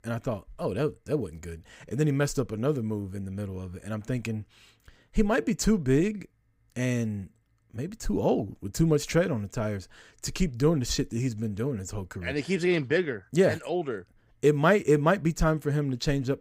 And I thought, oh, that that wasn't good. And then he messed up another move in the middle of it. And I'm thinking, he might be too big, and maybe too old with too much tread on the tires to keep doing the shit that he's been doing his whole career. And he keeps it getting bigger, yeah. and older. It might it might be time for him to change up